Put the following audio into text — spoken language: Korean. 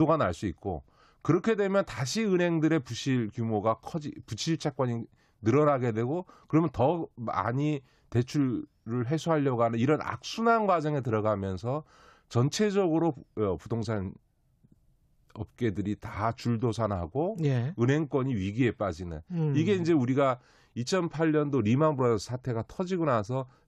날수 있고 그렇게 되면 다시 은행들의 부실 규모가 커지, 부실 채권이 늘어나게 되고, 그러면 더 많이 대출을 해소하려고 하는 이런 악순환 과정에 들어가면서 전체적으로 부동산 업계들이 다 줄도산하고, 예. 은행권이 위기에 빠지는. 음. 이게 이제 우리가 2008년도 리만브라더 사태가 터지고 나서